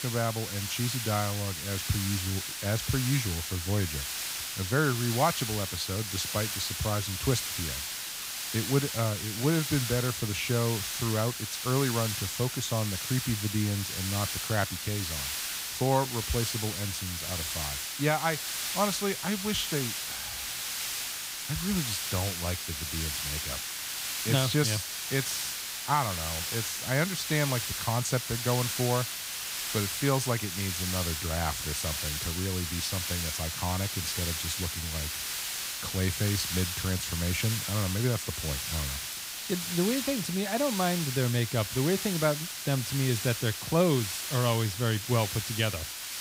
and cheesy dialogue, as per usual. As per usual for Voyager, a very rewatchable episode, despite the surprising twist at the end. It would, uh, it would have been better for the show throughout its early run to focus on the creepy Vidians and not the crappy Kazon. Four replaceable ensigns out of five. Yeah, I honestly, I wish they. I really just don't like the Vidians' makeup. It's no, just, yeah. it's, I don't know. It's, I understand like the concept they're going for, but it feels like it needs another draft or something to really be something that's iconic instead of just looking like Clayface mid transformation. I don't know. Maybe that's the point. I don't know. It, the weird thing to me, I don't mind their makeup. The weird thing about them to me is that their clothes are always very well put together,